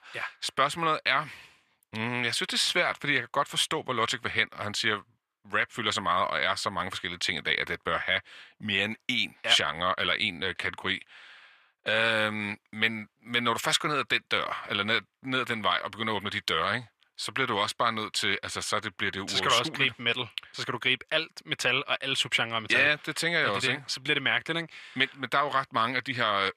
Spørgsmålet er... Mm, jeg synes, det er svært, fordi jeg kan godt forstå, hvor Logic vil hen, og han siger... Rap fylder så meget og er så mange forskellige ting i dag, at det bør have mere end én genre ja. eller én øh, kategori. Øhm, men, men når du først går ned ad den dør, eller ned, ned ad den vej og begynder at åbne de døre, så bliver du også bare nødt til... altså Så, det bliver det jo så skal ureskuel. du også gribe metal. Så skal du gribe alt metal og alle subgenre af metal. Ja, det tænker jeg og også. Det, så bliver det mærkeligt. Men, men der er jo ret mange af de her